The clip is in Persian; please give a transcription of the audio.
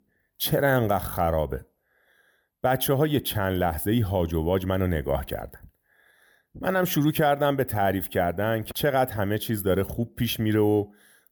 چرا انقدر خرابه؟ بچه های چند لحظه ای هاج و واج منو نگاه کردن منم شروع کردم به تعریف کردن که چقدر همه چیز داره خوب پیش میره و